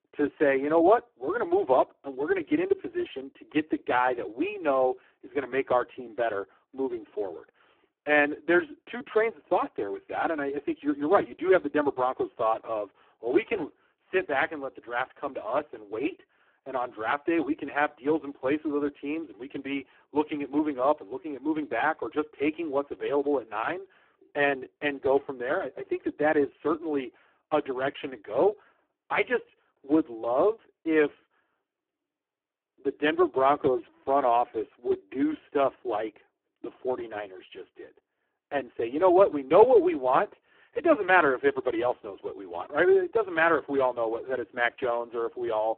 to say you know what we're going to move up and we're going to get into position to get the guy that we know is going to make our team better moving forward and there's two trains of thought there with that and i, I think you're, you're right you do have the denver broncos thought of well we can sit back and let the draft come to us and wait and on draft day we can have deals in place with other teams and we can be looking at moving up and looking at moving back or just taking what's available at nine and and go from there i, I think that that is certainly a direction to go i just would love if the Denver Broncos front office would do stuff like the 49ers just did and say, you know what, we know what we want. It doesn't matter if everybody else knows what we want, right? It doesn't matter if we all know what, that it's Mac Jones or if we all